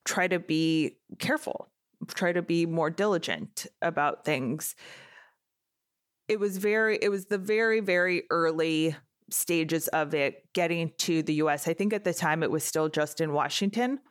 try to be careful, try to be more diligent about things it was very it was the very very early stages of it getting to the US. I think at the time it was still just in Washington.